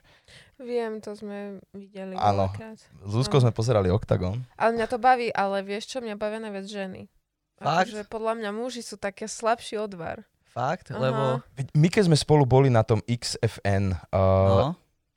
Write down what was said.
Viem, to sme videli Áno, s no. sme pozerali oktagon? Ale mňa to baví, ale vieš čo mňa baví vec ženy? Fakt. Ako, že podľa mňa muži sú také slabší odvar. Fakt, Aha. lebo... My keď sme spolu boli na tom XFN... Uh,